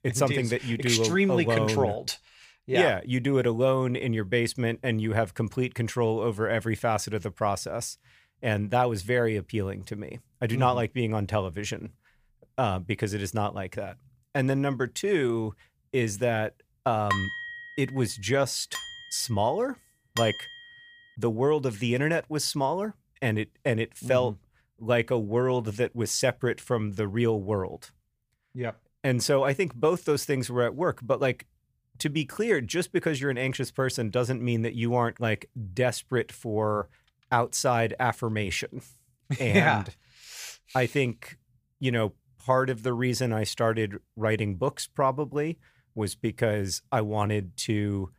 It's it something that you do extremely alone. controlled. Yeah. yeah, you do it alone in your basement, and you have complete control over every facet of the process. And that was very appealing to me. I do mm. not like being on television uh, because it is not like that. And then number two is that um, it was just smaller. Like the world of the internet was smaller, and it and it felt mm. like a world that was separate from the real world. Yep. And so I think both those things were at work. But like to be clear, just because you're an anxious person doesn't mean that you aren't like desperate for outside affirmation. And yeah. I think, you know, part of the reason I started writing books probably was because I wanted to